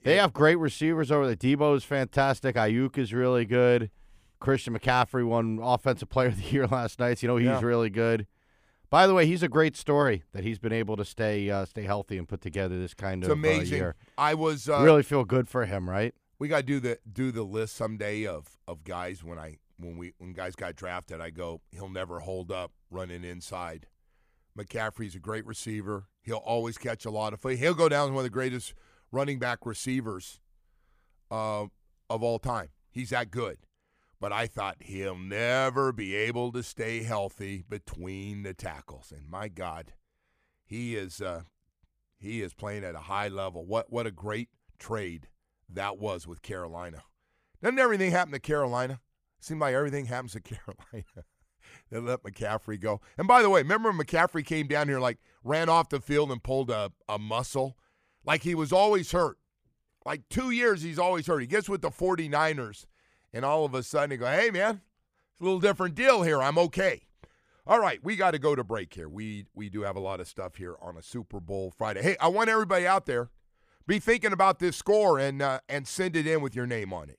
They it, have great receivers over there. Debo is fantastic. Ayuk is really good. Christian McCaffrey won Offensive Player of the Year last night. So You know he's yeah. really good. By the way, he's a great story that he's been able to stay uh, stay healthy and put together this kind of it's amazing. Uh, year. I was uh, really feel good for him, right? We got to do the do the list someday of, of guys when I when we when guys got drafted, I go, he'll never hold up running inside. McCaffrey's a great receiver. He'll always catch a lot of play. He'll go down as one of the greatest running back receivers uh, of all time. He's that good. But I thought he'll never be able to stay healthy between the tackles. And my God, he is uh he is playing at a high level. What what a great trade. That was with Carolina. Doesn't everything happen to Carolina? Seems like everything happens to Carolina. they let McCaffrey go. And by the way, remember McCaffrey came down here, like ran off the field and pulled a, a muscle? Like he was always hurt. Like two years, he's always hurt. He gets with the 49ers and all of a sudden he goes, hey, man, it's a little different deal here. I'm okay. All right, we got to go to break here. We, we do have a lot of stuff here on a Super Bowl Friday. Hey, I want everybody out there. Be thinking about this score and uh, and send it in with your name on